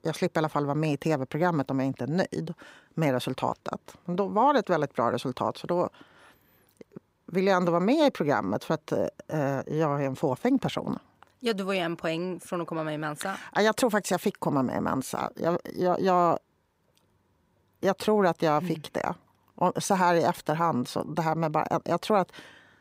jag slipper alla fall vara med i tv-programmet om jag inte är nöjd. Med resultatet. Men då var det ett väldigt bra resultat. Så då ville jag ändå vara med i programmet, för att eh, jag är en fåfäng person. Ja, du var ju en poäng från att komma med i Mensa. Jag tror faktiskt att jag fick komma med i mänsa. Jag, jag, jag, jag tror att jag mm. fick det. Och så här i efterhand... Är du med där